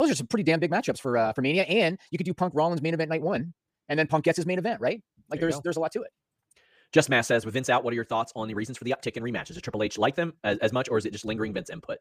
are some pretty damn big matchups for uh for Mania and you could do Punk Rollins main event night 1. And then Punk gets his main event, right? Like there there's go. there's a lot to it. Just Mass says, with Vince out, what are your thoughts on the reasons for the uptick in rematches? Does Triple H like them as as much, or is it just lingering Vince input?